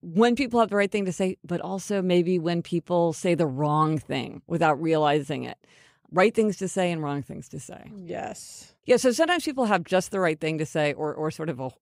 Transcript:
when people have the right thing to say, but also maybe when people say the wrong thing without realizing it. Right things to say and wrong things to say. Yes yeah so sometimes people have just the right thing to say or or sort of a,